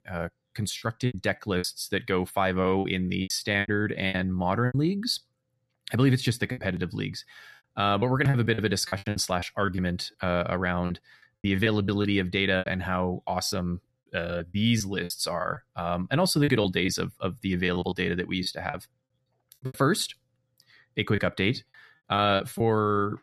constructed deck lists that go 5-0 in the standard and modern leagues i believe it's just the competitive leagues uh, but we're going to have a bit of a discussion slash argument uh, around the availability of data and how awesome uh, these lists are, um, and also the good old days of of the available data that we used to have. But first, a quick update. Uh, for